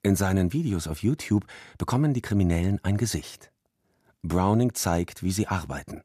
In seinen Videos auf YouTube bekommen die Kriminellen ein Gesicht. Browning zeigt, wie sie arbeiten.